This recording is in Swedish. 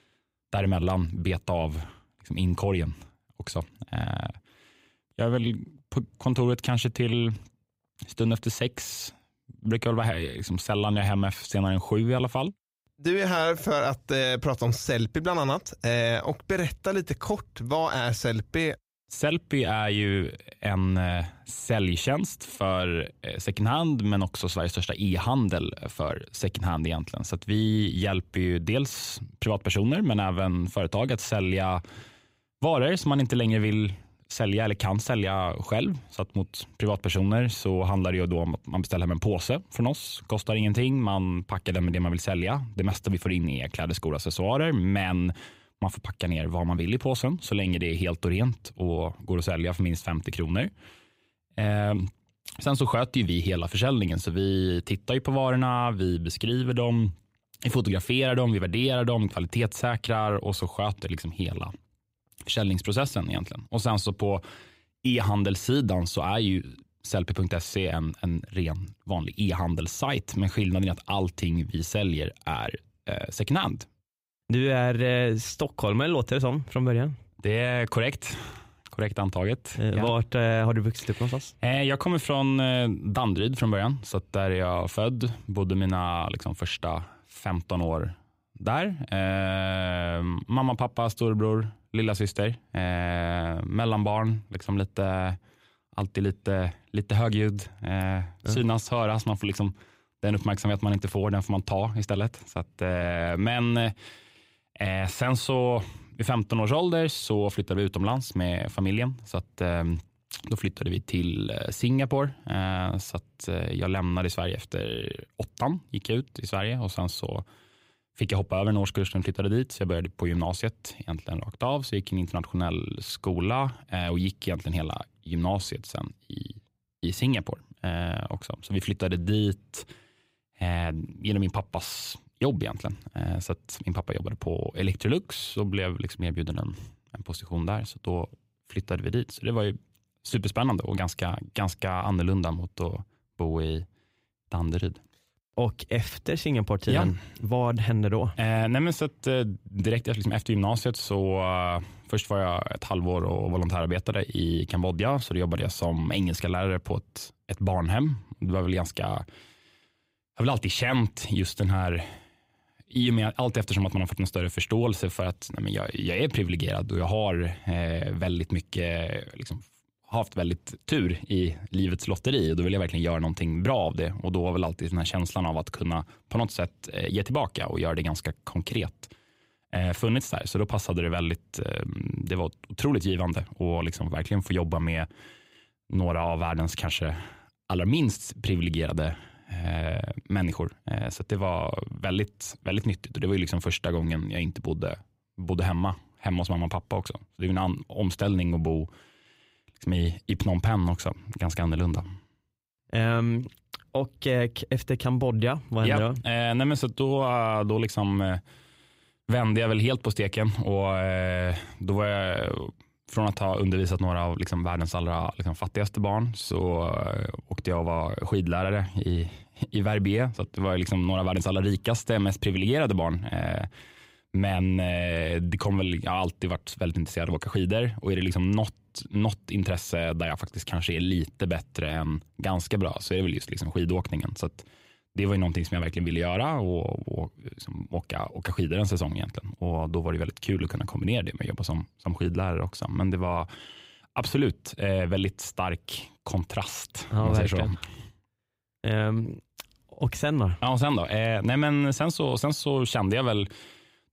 däremellan beta av liksom inkorgen också. Eh, jag är väl på kontoret kanske till stund efter sex. jag brukar väl vara här, liksom sällan jag är hemma senare än sju i alla fall. Du är här för att eh, prata om Sellpy bland annat eh, och berätta lite kort vad är Sellpy? Sellpy är ju en eh, säljtjänst för eh, second hand men också Sveriges största e-handel för second hand egentligen. Så att vi hjälper ju dels privatpersoner men även företag att sälja varor som man inte längre vill sälja eller kan sälja själv. Så att mot privatpersoner så handlar det ju då om att man beställer en påse från oss. Kostar ingenting. Man packar den med det man vill sälja. Det mesta vi får in är kläder, och, skor- och accessoarer. Men man får packa ner vad man vill i påsen så länge det är helt och rent och går att sälja för minst 50 kronor. Eh, sen så sköter ju vi hela försäljningen. Så vi tittar ju på varorna, vi beskriver dem, vi fotograferar dem, vi värderar dem, kvalitetssäkrar och så sköter liksom hela försäljningsprocessen egentligen. Och sen så på e-handelssidan så är ju selp.se en, en ren vanlig e-handelssajt. Men skillnaden är att allting vi säljer är eh, second hand. Du är eller eh, låter det som från början. Det är korrekt. Korrekt antaget. Eh, ja. Vart eh, har du vuxit upp någonstans? Eh, jag kommer från eh, Danderyd från början. Så att där är jag född. Bodde mina liksom, första 15 år där, eh, mamma, pappa, storebror, lillasyster, eh, mellanbarn. Liksom lite, alltid lite, lite högljudd. Eh, synas, höras. Man får liksom, den uppmärksamhet man inte får, den får man ta istället. Så att, eh, men eh, sen så vid 15 års ålder så flyttade vi utomlands med familjen. så att, eh, Då flyttade vi till eh, Singapore. Eh, så att, eh, Jag lämnade Sverige efter åttan. Gick ut i Sverige och sen så Fick jag hoppa över en årskurs och flyttade dit så jag började på gymnasiet. Egentligen rakt av. Så jag gick jag en in internationell skola eh, och gick egentligen hela gymnasiet sen i, i Singapore. Eh, också. Så vi flyttade dit eh, genom min pappas jobb egentligen. Eh, så att min pappa jobbade på Electrolux och blev liksom erbjuden en, en position där. Så då flyttade vi dit. Så det var ju superspännande och ganska, ganska annorlunda mot att bo i Danderyd. Och efter Singapore-tiden, ja. vad hände då? Eh, nej, men så att, direkt efter, liksom, efter gymnasiet så uh, först var jag ett halvår och volontärarbetade i Kambodja. Så då jobbade jag som engelska lärare på ett, ett barnhem. Det var väl ganska, jag har väl alltid känt just den här, i och med allt eftersom att man har fått en större förståelse för att nej, men jag, jag är privilegierad och jag har eh, väldigt mycket liksom, haft väldigt tur i livets lotteri och då ville jag verkligen göra någonting bra av det och då var väl alltid den här känslan av att kunna på något sätt ge tillbaka och göra det ganska konkret funnits där så då passade det väldigt, det var otroligt givande och liksom verkligen få jobba med några av världens kanske allra minst privilegierade människor så det var väldigt, väldigt nyttigt och det var ju liksom första gången jag inte bodde, bodde hemma, hemma hos mamma och pappa också. så Det är ju en an- omställning att bo i Phnom Penh också, ganska annorlunda. Um, och efter Kambodja, vad hände ja. då? då? Då liksom vände jag väl helt på steken. Och då var jag, Från att ha undervisat några av liksom världens allra liksom fattigaste barn så åkte jag och var skidlärare i, i Verbier. Så att det var liksom några av världens allra rikaste, mest privilegierade barn. Men eh, det kommer väl, jag har alltid varit väldigt intresserad av att åka skidor. Och är det liksom något, något intresse där jag faktiskt kanske är lite bättre än ganska bra så är det väl just liksom skidåkningen. Så att, det var ju någonting som jag verkligen ville göra och, och liksom, åka, åka skidor en säsong egentligen. Och då var det väldigt kul att kunna kombinera det med att jobba som, som skidlärare också. Men det var absolut eh, väldigt stark kontrast. Ja verkligen. Eh, och sen då? Ja och sen då? Eh, nej men sen så, sen så kände jag väl